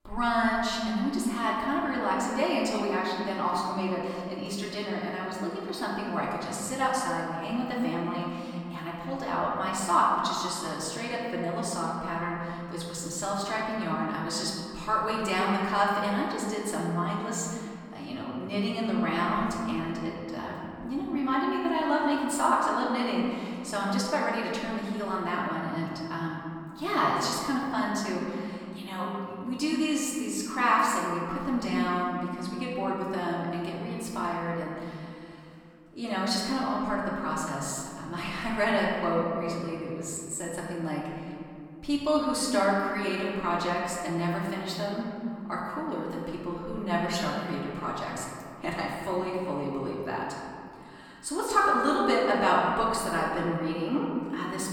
brunch, and then we just had kind of a relaxing day until we actually then also made a, an Easter dinner and I was looking for something where I could just sit outside and hang with the family and I pulled out my sock, which is just a straight up vanilla sock pattern this was some self striping yarn. I was just part way down the cuff, and I just did some mindless you know knitting in the round, and it uh, you know reminded me that I love making socks I love knitting, so I'm just about ready to turn the heel on that one and um yeah it's just kind of fun to you know we do these these crafts and we put them down because we get bored with them and get re-inspired and you know it's just kind of all part of the process um, I, I read a quote recently that was said something like people who start creative projects and never finish them are cooler than people who never start creative projects and i fully fully believe that so, let's talk a little bit about books that I've been reading. Uh, this